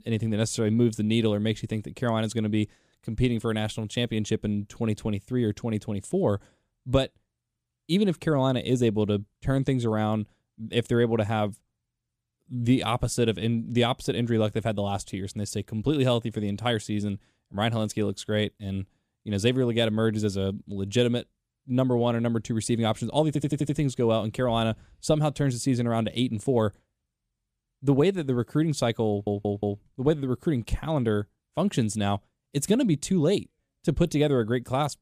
anything that necessarily moves the needle or makes you think that Carolina is going to be competing for a national championship in 2023 or 2024. But even if Carolina is able to turn things around, if they're able to have the opposite of in, the opposite injury luck they've had the last two years, and they stay completely healthy for the entire season, and Ryan Helensky looks great, and you know Xavier Legat emerges as a legitimate number one or number two receiving option. All these things go out, well, and Carolina somehow turns the season around to eight and four. The way that the recruiting cycle, the way that the recruiting calendar functions now, it's going to be too late to put together a great class,